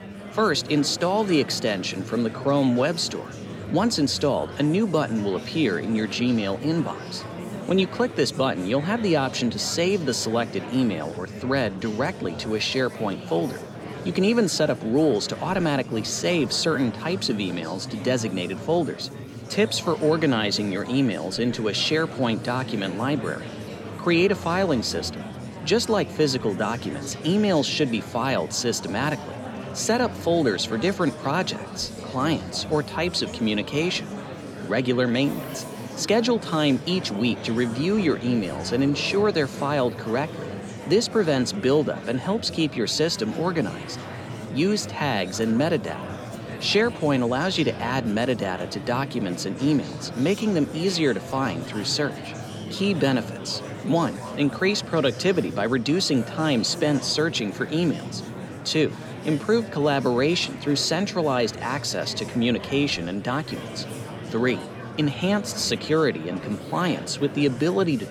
first install the extension from the chrome web store once installed a new button will appear in your gmail inbox when you click this button, you'll have the option to save the selected email or thread directly to a SharePoint folder. You can even set up rules to automatically save certain types of emails to designated folders. Tips for organizing your emails into a SharePoint document library Create a filing system. Just like physical documents, emails should be filed systematically. Set up folders for different projects, clients, or types of communication. Regular maintenance. Schedule time each week to review your emails and ensure they're filed correctly. This prevents buildup and helps keep your system organized. Use tags and metadata. SharePoint allows you to add metadata to documents and emails, making them easier to find through search. Key benefits 1. Increased productivity by reducing time spent searching for emails. 2. Improved collaboration through centralized access to communication and documents. 3 enhanced security and compliance with the ability to